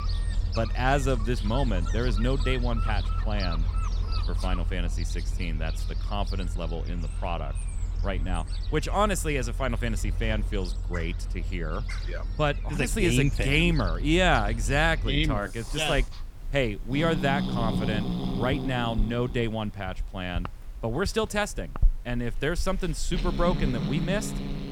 But as of this moment, there is no day one patch planned for Final Fantasy 16 That's the confidence level in the product right now. Which honestly, as a Final Fantasy fan, feels great to hear. Yeah, but honestly, a as a fan. gamer, yeah, exactly, gamer. Tark. It's yes. just like, hey, we are that confident. Right now, no day one patch planned, but we're still testing. And if there's something super broken that we missed,